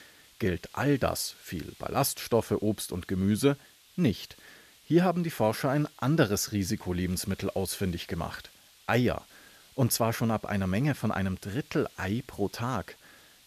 Gilt all das, viel Ballaststoffe, Obst und Gemüse, nicht? Hier haben die Forscher ein anderes Risikolebensmittel ausfindig gemacht: Eier. Und zwar schon ab einer Menge von einem Drittel Ei pro Tag.